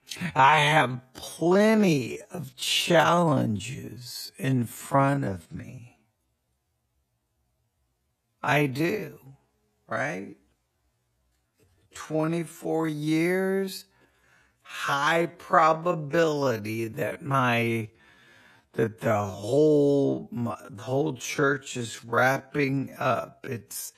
I have plenty of challenges in front of me. I do, right? Twenty-four years. High probability that my that the whole whole church is wrapping up. It's